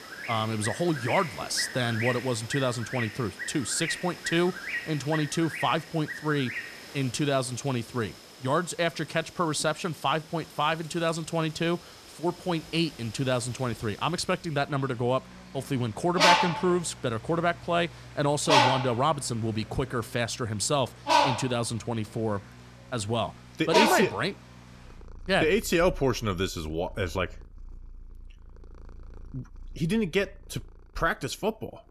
Um, it was a whole yard less than what it was in 2022. 6.2 in 22, 5.3 in 2023. Yards after catch per reception: five point five in two thousand twenty-two, four point eight in two thousand twenty-three. I'm expecting that number to go up. Hopefully, when quarterback improves, better quarterback play, and also Wanda Robinson will be quicker, faster himself in two thousand twenty-four as well. The but in my brain, yeah, the ACL portion of this is what is like. He didn't get to practice football